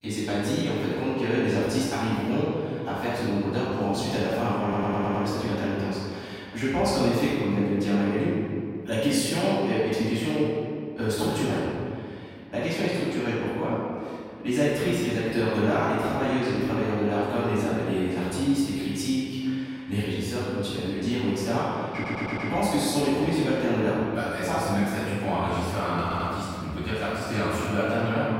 et c'est pas dit en fait compte que les artistes arriveront à faire ce nombre d'heures pour ensuite à la fin avoir le statut d'intermittence. Je pense qu'en effet, comme vient de le dire Magali, la question est une question structurelle. La question est structurelle. Pourquoi Les actrices et les acteurs de l'art, les travailleuses et les travailleurs de l'art, comme les, a- les artistes, les critiques, les régisseurs, comme tu viens de le dire, ou etc. Je pense que ce sont les premiers subalternes de l'art. Bah, est-ce Pas... que c'est le même statut pour un régisseur et un artiste On peut dire que l'artiste est un subalterne de l'art